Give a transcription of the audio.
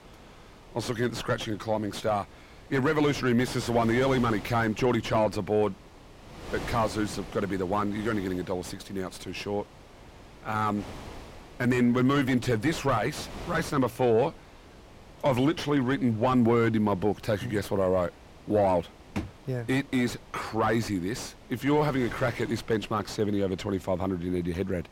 I was looking at the scratching and climbing star. Yeah, Revolutionary Miss is the one. The early money came. Geordie Childs aboard, but karzu has got to be the one. You're only getting a dollar sixty now. It's too short. Um, and then we move into this race, race number four. I've literally written one word in my book, take a guess what I wrote. Wild. Yeah. It is crazy this. If you're having a crack at this benchmark seventy over twenty five hundred, you need your head read.